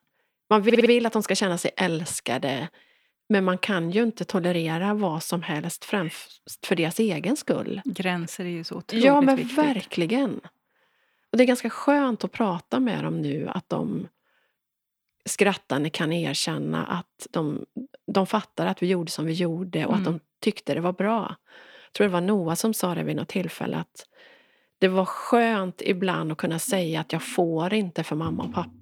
Man vill att de ska känna sig älskade men man kan ju inte tolerera vad som helst, främst för deras egen skull. Gränser är ju så otroligt ja, men viktigt. Ja, verkligen. Och Det är ganska skönt att prata med dem nu. Att de skrattande kan erkänna att de, de fattar att vi gjorde som vi gjorde. och mm. att de tyckte det var bra. Jag tror det var Noah som sa det vid något tillfälle. att Det var skönt ibland att kunna säga att jag får inte för mamma och